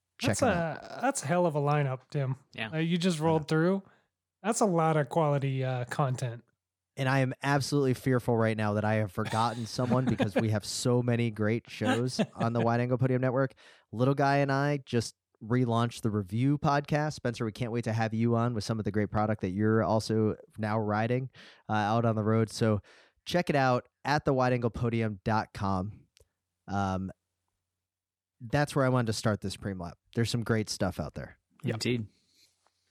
check that that's a hell of a lineup tim yeah. uh, you just rolled yeah. through that's a lot of quality uh, content and i am absolutely fearful right now that i have forgotten someone because we have so many great shows on the wide angle podium network little guy and i just Relaunch the review podcast. Spencer, we can't wait to have you on with some of the great product that you're also now riding uh, out on the road. So check it out at the wideanglepodium.com. Um that's where I wanted to start this preamlab. There's some great stuff out there. Yep. Indeed.